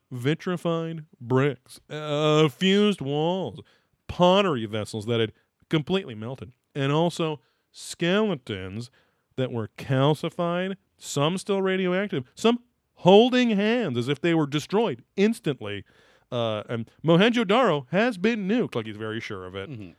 vitrified bricks uh, fused walls pottery vessels that had completely melted and also skeletons that were calcified some still radioactive some Holding hands as if they were destroyed instantly, uh, and Mohenjo Daro has been nuked. Like he's very sure of it. Mm-hmm,